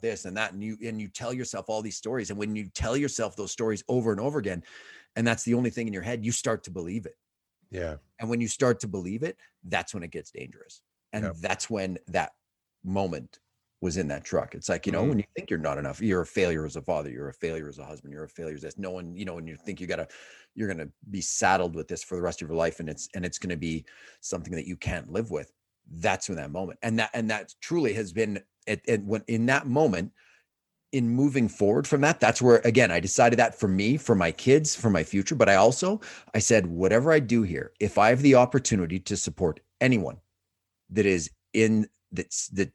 This and that. And you and you tell yourself all these stories. And when you tell yourself those stories over and over again, and that's the only thing in your head, you start to believe it. Yeah. And when you start to believe it, that's when it gets dangerous. And yep. that's when that moment. Was in that truck. It's like you know mm-hmm. when you think you're not enough, you're a failure as a father, you're a failure as a husband, you're a failure as this. no one. You know when you think you gotta, you're gonna be saddled with this for the rest of your life, and it's and it's gonna be something that you can't live with. That's when that moment, and that and that truly has been it. it when in that moment, in moving forward from that, that's where again I decided that for me, for my kids, for my future. But I also I said whatever I do here, if I have the opportunity to support anyone that is in. That's, that